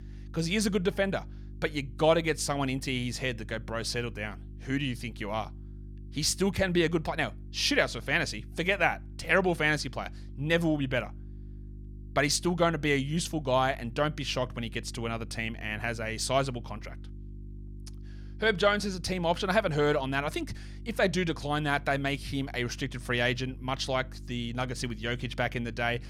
he is a good defender. But you got to get someone into his head that go, "Bro, settle down. Who do you think you are?" He still can be a good player. Now, shit out for fantasy. Forget that. Terrible fantasy player. Never will be better. But he's still going to be a useful guy, and don't be shocked when he gets to another team and has a sizable contract. Herb Jones is a team option. I haven't heard on that. I think if they do decline that, they make him a restricted free agent, much like the Nuggets did with Jokic back in the day,